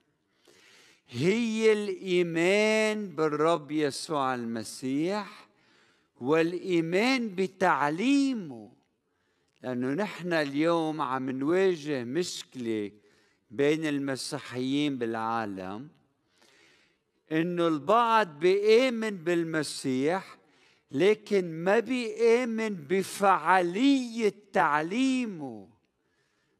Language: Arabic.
هي الايمان بالرب يسوع المسيح والايمان بتعليمه لانه نحن اليوم عم نواجه مشكله بين المسيحيين بالعالم انه البعض يؤمن بالمسيح لكن ما بيؤمن بفعاليه